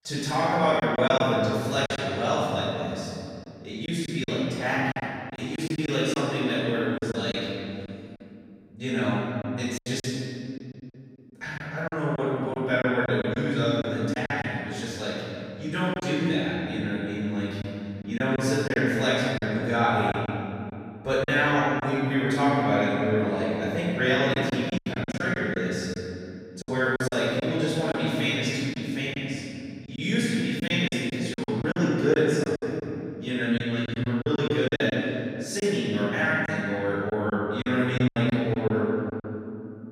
To talk yeah. about your wealth and to flex your wealth like this, it used to be like tacky. It used to be like something that where it was like, you know, it's just I don't I don't know what, what better word to use other than tacky. It was just like you don't do that, you know what I mean? Like you don't sit there and flex in your Bugatti. But now we, we were talking about it and we were like, I think reality TV kind of triggered this to where it was like people just want to be famous to be famous you used to be famous because you were really good at something you know what i mean like you were really good at singing or acting or or you know what i mean like or